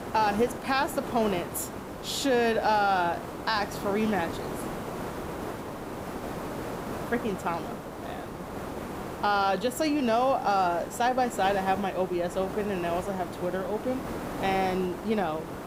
uh his past opponents should uh ask for rematches freaking tama man uh just so you know uh side by side i have my obs open and i also have twitter open and you know